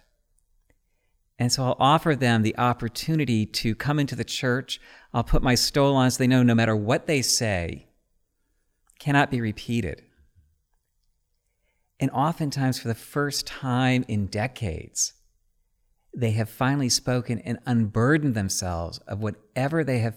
and so i'll offer them the opportunity to come into the church. i'll put my stole on, so they know no matter what they say it cannot be repeated. And oftentimes, for the first time in decades, they have finally spoken and unburdened themselves of whatever they have